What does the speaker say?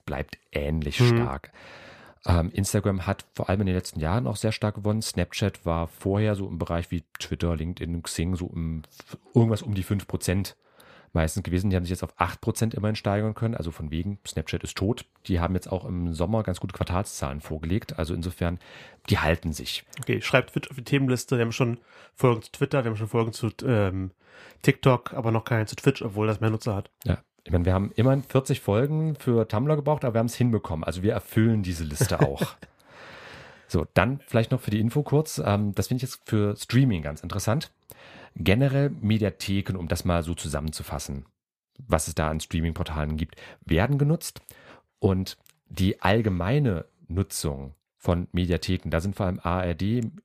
bleibt ähnlich hm. stark. Ähm, Instagram hat vor allem in den letzten Jahren auch sehr stark gewonnen. Snapchat war vorher so im Bereich wie Twitter, LinkedIn, Xing so um, irgendwas um die 5%. Meistens gewesen, die haben sich jetzt auf 8% immerhin steigern können. Also von wegen, Snapchat ist tot. Die haben jetzt auch im Sommer ganz gute Quartalszahlen vorgelegt. Also insofern, die halten sich. Okay, schreibt Twitch auf die Themenliste. Wir haben schon Folgen zu Twitter, wir haben schon Folgen zu ähm, TikTok, aber noch keinen zu Twitch, obwohl das mehr Nutzer hat. Ja, ich meine, wir haben immerhin 40 Folgen für Tumblr gebraucht, aber wir haben es hinbekommen. Also wir erfüllen diese Liste auch. so, dann vielleicht noch für die Info kurz. Ähm, das finde ich jetzt für Streaming ganz interessant. Generell Mediatheken, um das mal so zusammenzufassen, was es da an Streamingportalen gibt, werden genutzt und die allgemeine Nutzung von Mediatheken. Da sind vor allem ARD,